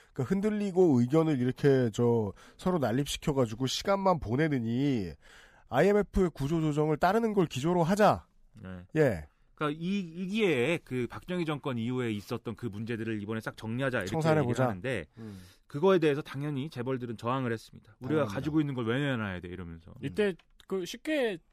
흔들리고 의견을 이렇게 저 서로 난립 시켜가지고 시간만 보내느니 IMF의 구조조정을 따르는 걸 기조로 하자. 네. 예. 그러니까 이, 이기에 그 박정희 정권 이후에 있었던 그 문제들을 이번에 싹 정리하자 이렇게 청산해보자. 얘기를 하는데 음. 그거에 대해서 당연히 재벌들은 저항을 했습니다. 우리가 당연합니다. 가지고 있는 걸왜 내놔야 돼 이러면서 이때 그 쉽게.